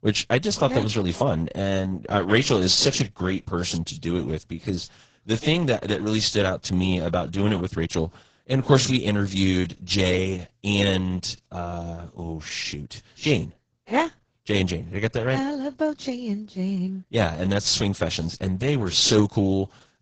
which I just thought yeah. that was really fun. And uh, Rachel is such a great person to do it with because the thing that, that really stood out to me about doing it with Rachel. And of course, we interviewed Jay and uh, oh shoot, Jane. Yeah, Jay and Jane. Did I get that right? I love both Jay and Jane. Yeah, and that's Swing Fashions, and they were so cool,